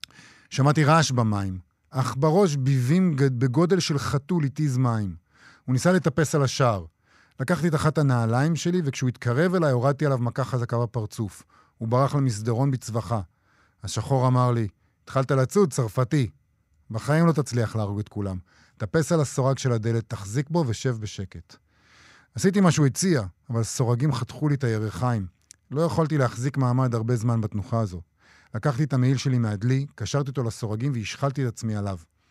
שמעתי רעש במים, אך בראש ביבים בגודל של חתול התעיז מים. הוא ניסה לטפס על השער. לקחתי את אחת הנעליים שלי, וכשהוא התקרב אליי, הורדתי עליו מכה חזקה בפרצוף. הוא ברח למסדרון בצווחה. השחור אמר לי, התחלת לצוד, צרפתי. בחיים לא תצליח להרוג את כולם. תפס על הסורג של הדלת, תחזיק בו ושב בשקט. עשיתי מה שהוא הציע, אבל סורגים חתכו לי את הירחיים. לא יכולתי להחזיק מעמד הרבה זמן בתנוחה הזו. לקחתי את המעיל שלי מהדלי, קשרתי אותו לסורגים והשכלתי את עצמי עליו.